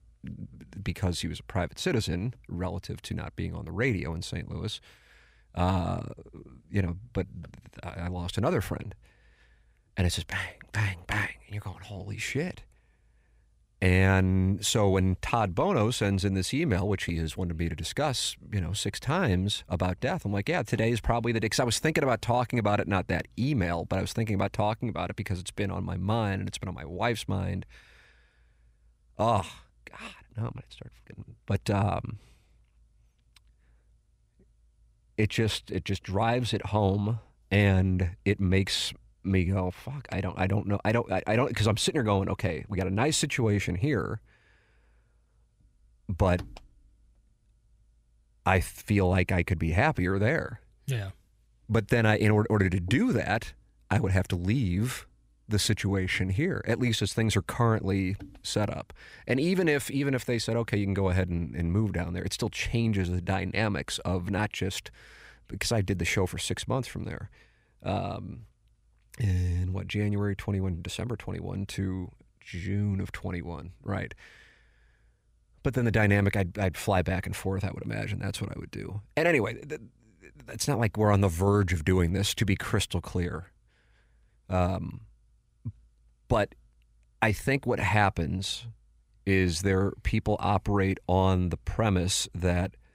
because he was a private citizen relative to not being on the radio in St. Louis. Uh, you know, but I lost another friend, and it's just bang, bang, bang, and you're going, holy shit and so when Todd Bono sends in this email which he has wanted me to discuss, you know, six times about death. I'm like, yeah, today is probably the day cuz I was thinking about talking about it not that email, but I was thinking about talking about it because it's been on my mind and it's been on my wife's mind. Oh, god, I don't know to start. Forgetting. But um it just it just drives it home and it makes me go, fuck, I don't I don't know. I don't I I don't because I'm sitting here going, okay, we got a nice situation here, but I feel like I could be happier there. Yeah. But then I in order to do that, I would have to leave the situation here, at least as things are currently set up. And even if even if they said, Okay, you can go ahead and, and move down there, it still changes the dynamics of not just because I did the show for six months from there. Um and what January 21 December 21 to June of 21 right but then the dynamic I'd, I'd fly back and forth i would imagine that's what i would do and anyway it's not like we're on the verge of doing this to be crystal clear um, but i think what happens is there are people operate on the premise that